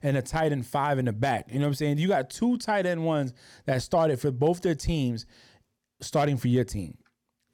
and a tight end five in the back. You know what I'm saying? You got two tight end ones that started for both their teams, starting for your team.